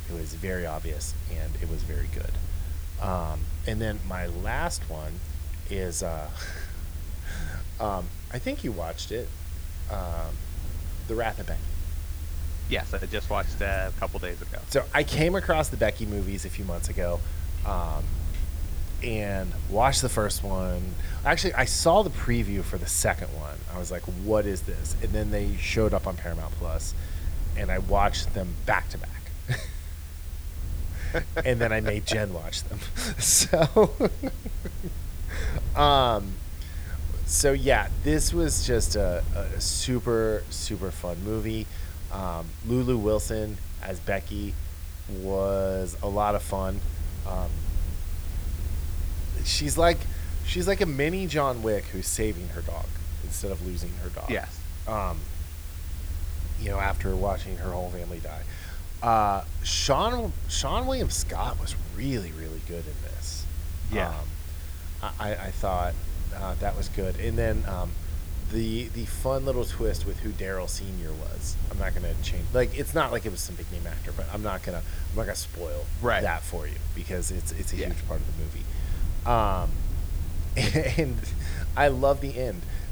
It was very obvious and it was very good. Um, and then my last one is uh, um, I think you watched it um, The Wrath of Becky yes i just watched uh, a couple days ago so i came across the becky movies a few months ago um, and watched the first one actually i saw the preview for the second one i was like what is this and then they showed up on paramount plus and i watched them back to back and then i made jen watch them so um so yeah this was just a, a super super fun movie um Lulu Wilson as Becky was a lot of fun. Um she's like she's like a mini John Wick who's saving her dog instead of losing her dog. Yes. Um, you know, after watching her whole family die. Uh Sean Sean William Scott was really, really good in this. Yeah. Um I, I thought uh, that was good. And then um the the fun little twist with who daryl senior was i'm not gonna change like it's not like it was some big name actor but i'm not gonna i'm not gonna spoil right. that for you because it's it's a yeah. huge part of the movie um and i love the end